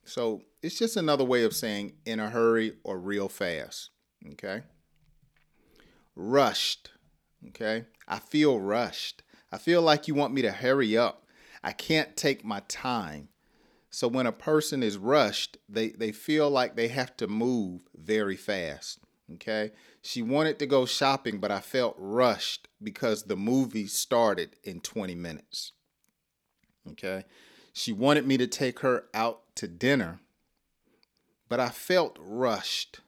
So it's just another way of saying in a hurry or real fast. Okay. Rushed. Okay. I feel rushed. I feel like you want me to hurry up. I can't take my time. So, when a person is rushed, they, they feel like they have to move very fast. Okay. She wanted to go shopping, but I felt rushed because the movie started in 20 minutes. Okay. She wanted me to take her out to dinner, but I felt rushed